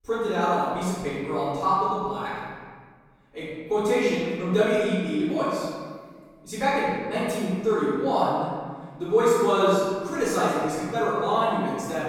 printed out on a piece of paper on top of the plaque a quotation from w.e.b du bois you see back in 1931 du bois was criticizing these confederate monuments that